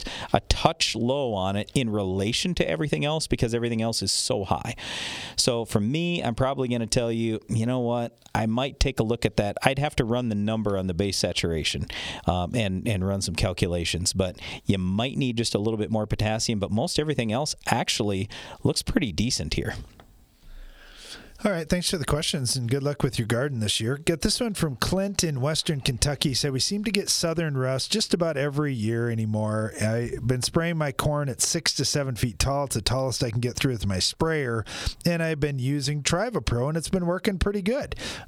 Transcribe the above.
a touch low on it in relation to everything else because everything else is so high so for me i'm probably going to tell you you know what i might take a look at that i'd have to run the number on the base saturation um, and, and run some calculations but you might need just a little bit more potassium but most everything else actually looks pretty decent here all right, thanks for the questions and good luck with your garden this year. Got this one from Clint in Western Kentucky. So we seem to get southern rust just about every year anymore. I've been spraying my corn at six to seven feet tall. It's the tallest I can get through with my sprayer and I've been using TrivaPro and it's been working pretty good.